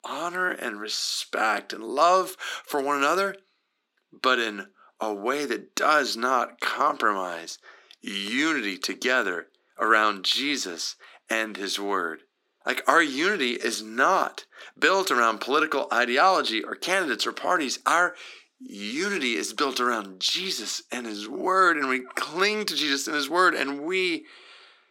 honor and respect and love for one another, but in a way that does not compromise unity together around Jesus and his word. Like our unity is not built around political ideology or candidates or parties. Our unity is built around Jesus and his word, and we cling to Jesus and his word, and we